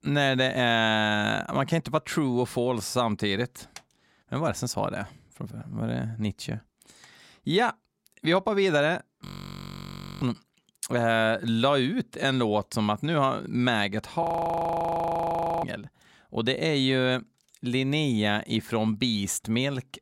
när det är... Man kan inte vara true och false samtidigt. Men var det som sa det? Var det Nietzsche? Ja, vi hoppar vidare. Eriksson la ut en låt som att nu har Magath Hart singel. Och det är ju Linnea ifrån Beastmilk,